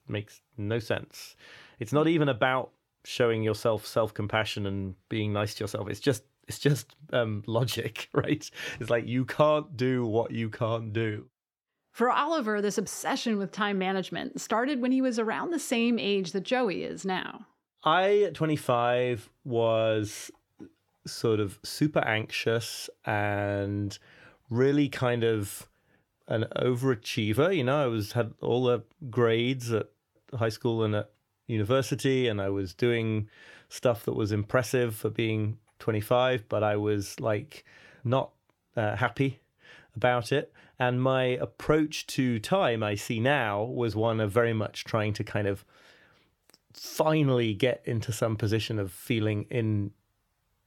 makes no sense. It's not even about showing yourself self-compassion and being nice to yourself it's just it's just um logic right it's like you can't do what you can't do for oliver this obsession with time management started when he was around the same age that joey is now i at 25 was sort of super anxious and really kind of an overachiever you know i was had all the grades at high school and at University, and I was doing stuff that was impressive for being 25, but I was like not uh, happy about it. And my approach to time I see now was one of very much trying to kind of finally get into some position of feeling in